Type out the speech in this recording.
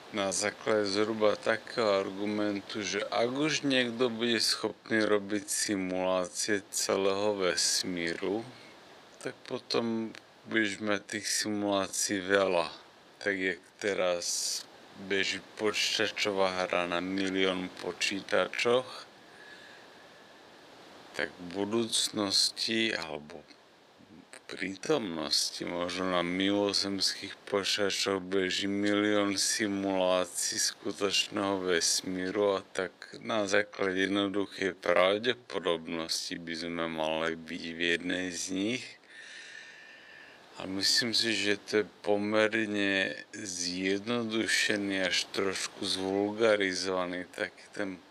na základe zhruba takého argumentu, že ak už niekto bude schopný robiť simulácie celého vesmíru, tak potom budeš mať tých simulácií veľa. Tak jak teraz beží počítačová hra na milión počítačoch, tak v budúcnosti, alebo v prítomnosti, možno na milozemských počítačoch beží milión simulácií skutočného vesmíru a tak na základe jednoduchej pravdepodobnosti by sme mali byť v jednej z nich. Ale myslím si, že to je pomerne zjednodušený až trošku zvulgarizovaný taký ten